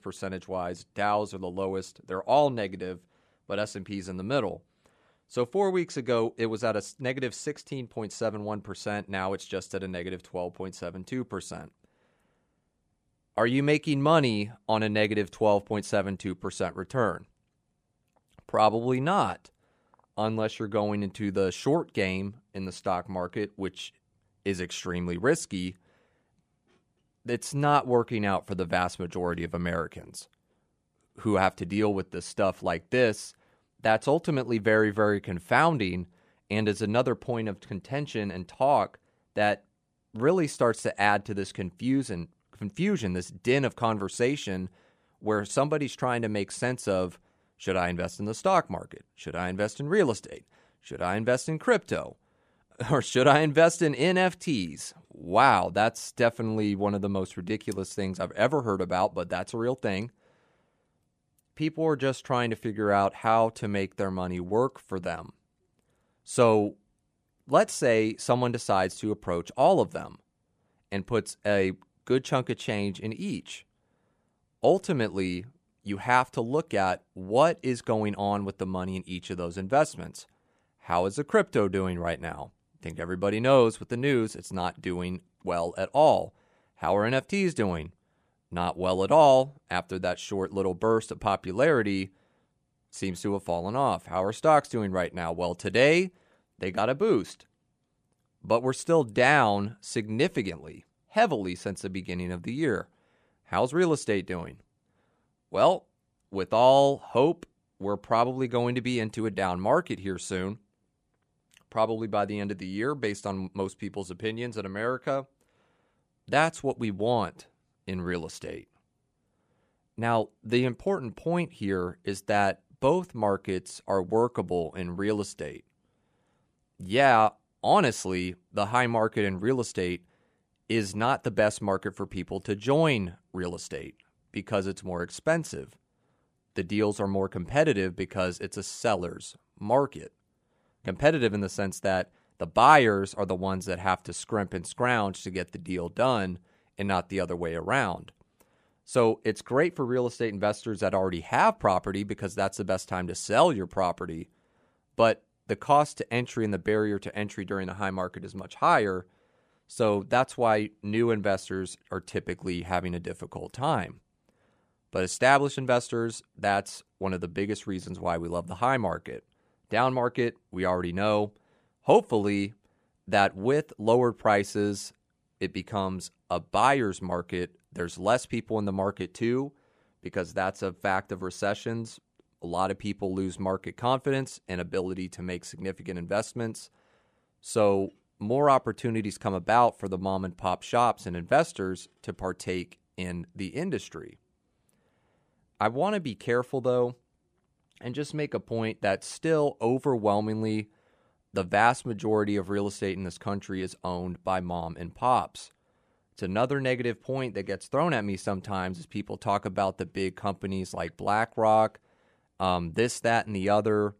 percentage-wise, Dow's are the lowest. They're all negative, but S&P's in the middle. So 4 weeks ago it was at a negative 16.71%, now it's just at a negative 12.72%. Are you making money on a negative 12.72% return? Probably not, unless you're going into the short game in the stock market, which is extremely risky it's not working out for the vast majority of americans who have to deal with this stuff like this that's ultimately very very confounding and is another point of contention and talk that really starts to add to this confusion confusion this din of conversation where somebody's trying to make sense of should i invest in the stock market should i invest in real estate should i invest in crypto or should I invest in NFTs? Wow, that's definitely one of the most ridiculous things I've ever heard about, but that's a real thing. People are just trying to figure out how to make their money work for them. So let's say someone decides to approach all of them and puts a good chunk of change in each. Ultimately, you have to look at what is going on with the money in each of those investments. How is the crypto doing right now? think everybody knows with the news it's not doing well at all. How are NFTs doing? Not well at all. after that short little burst of popularity seems to have fallen off. How are stocks doing right now? Well today, they got a boost. But we're still down significantly, heavily since the beginning of the year. How's real estate doing? Well, with all hope, we're probably going to be into a down market here soon. Probably by the end of the year, based on most people's opinions in America, that's what we want in real estate. Now, the important point here is that both markets are workable in real estate. Yeah, honestly, the high market in real estate is not the best market for people to join real estate because it's more expensive. The deals are more competitive because it's a seller's market. Competitive in the sense that the buyers are the ones that have to scrimp and scrounge to get the deal done and not the other way around. So it's great for real estate investors that already have property because that's the best time to sell your property. But the cost to entry and the barrier to entry during the high market is much higher. So that's why new investors are typically having a difficult time. But established investors, that's one of the biggest reasons why we love the high market down market we already know hopefully that with lower prices it becomes a buyer's market there's less people in the market too because that's a fact of recessions a lot of people lose market confidence and ability to make significant investments so more opportunities come about for the mom and pop shops and investors to partake in the industry i want to be careful though and just make a point that still overwhelmingly, the vast majority of real estate in this country is owned by mom and pops. It's another negative point that gets thrown at me sometimes as people talk about the big companies like BlackRock, um, this, that, and the other.